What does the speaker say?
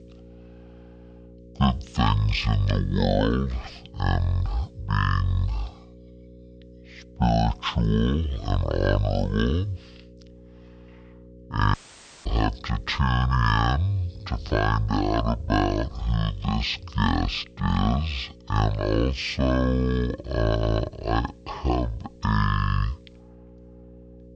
Good things in the world and being spiritual and honorable. And you'll have to tune in to find out about who this guest is. And also, uh, I have a